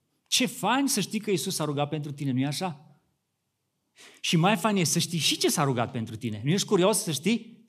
Ce fain să știi că Isus s-a rugat pentru tine, nu-i așa? Și mai fain e să știi și ce s-a rugat pentru tine. Nu ești curios să știi?